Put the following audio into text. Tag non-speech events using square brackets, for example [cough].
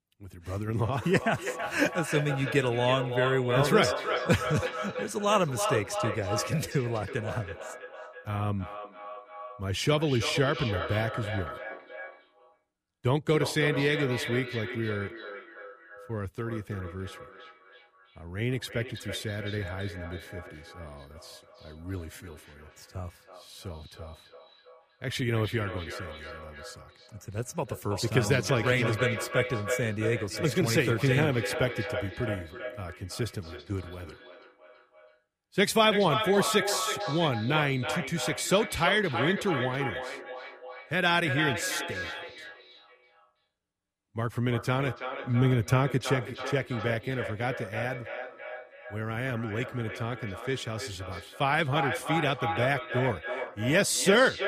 With your brother in law. Yes. Assuming you get along very well. That's there's, right. [laughs] there's a lot of mistakes two guys can do locked in a house. Um, my shovel is sharp and my back is willing. Don't go to San Diego this week like we are for our 30th anniversary. Uh, rain expected through Saturday, highs in the mid 50s. Oh, that's, I really feel for you. It's tough. So tough. Actually, you know, if you are going to San Diego, that would suck. i say that's about the first because time that's like rain you know, has been inspected in San Diego since twenty thirteen. You can kind of expect it to be pretty uh, consistently good weather. 651-461-9226. So tired of winter whiners. Head out of here and stay out. Mark from Minnetonka, Minnetonka, check, checking back in. I forgot to add where I am. Lake Minnetonka and the Fish House is about five hundred feet out the back door. Yes, sir